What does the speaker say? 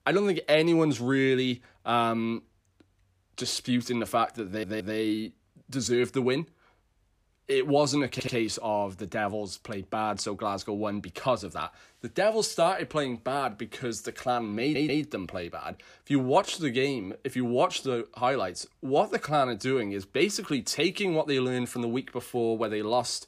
I don't think anyone's really um, disputing the fact that they deserve the win. It wasn't a case of the devils played bad, so Glasgow won because of that. The devils started playing bad because the clan made them play bad. If you watch the game, if you watch the highlights, what the clan are doing is basically taking what they learned from the week before where they lost